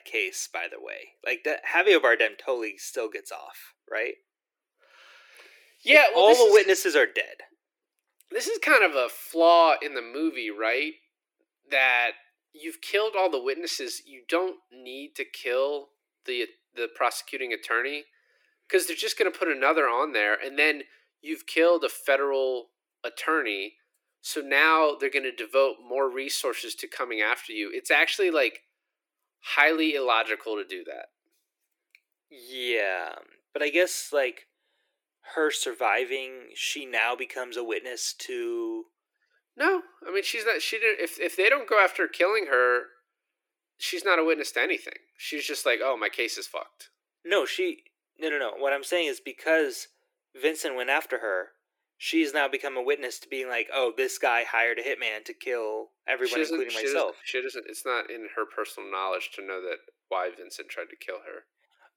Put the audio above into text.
case. By the way, like that Javier Bardem totally still gets off right. Yeah, like well, all the is, witnesses are dead. This is kind of a flaw in the movie, right? that you've killed all the witnesses you don't need to kill the the prosecuting attorney cuz they're just going to put another on there and then you've killed a federal attorney so now they're going to devote more resources to coming after you it's actually like highly illogical to do that yeah but i guess like her surviving she now becomes a witness to no. I mean she's not she didn't if if they don't go after killing her, she's not a witness to anything. She's just like, Oh, my case is fucked. No, she no no no. What I'm saying is because Vincent went after her, she's now become a witness to being like, Oh, this guy hired a hitman to kill everyone, including she myself. She doesn't, she doesn't it's not in her personal knowledge to know that why Vincent tried to kill her.